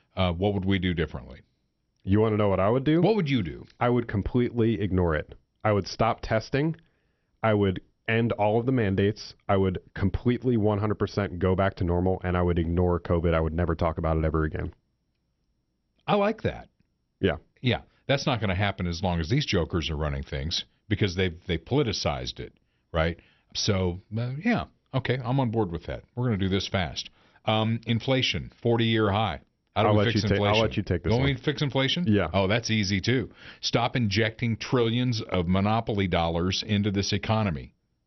uh, what would we do differently you want to know what I would do? What would you do? I would completely ignore it. I would stop testing. I would end all of the mandates. I would completely 100% go back to normal and I would ignore covid. I would never talk about it ever again. I like that. Yeah. Yeah. That's not going to happen as long as these jokers are running things because they've they politicized it, right? So, uh, yeah. Okay, I'm on board with that. We're going to do this fast. Um inflation, 40 year high. How do I'll, we let fix you take, I'll let you take this You want to fix inflation? Yeah. Oh, that's easy, too. Stop injecting trillions of monopoly dollars into this economy.